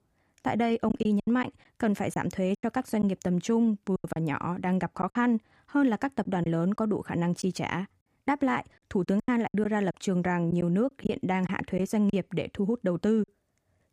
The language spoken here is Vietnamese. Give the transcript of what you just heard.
Tại đây, ông Y nhấn mạnh cần phải giảm thuế cho các doanh nghiệp tầm trung vừa và nhỏ đang gặp khó khăn hơn là các tập đoàn lớn có đủ khả năng chi trả. Đáp lại, Thủ tướng Han lại đưa ra lập trường rằng nhiều nước hiện đang hạ thuế doanh nghiệp để thu hút đầu tư.